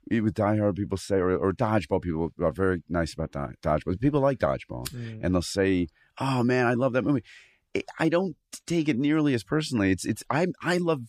with Die Hard, people say or or dodgeball people are very nice about die, dodgeball. People like dodgeball mm. and they'll say, "Oh man, I love that movie." I don't take it nearly as personally. It's it's i I love